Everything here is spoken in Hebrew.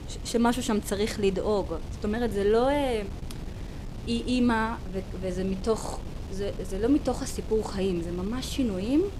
שמשהו שם צריך לדאוג זאת אומרת זה לא היא אימא ו- וזה מתוך זה, זה לא מתוך הסיפור חיים זה ממש שינויים